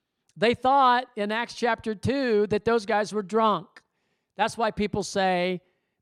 they thought in acts chapter 2 that those guys were drunk that's why people say